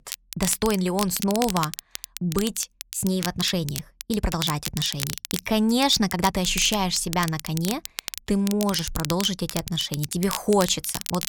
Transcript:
достоин ли он снова быть с ней в отношениях или продолжать отношения. И, конечно, когда ты ощущаешь себя на коне, ты можешь продолжить эти отношения, тебе хочется. Вот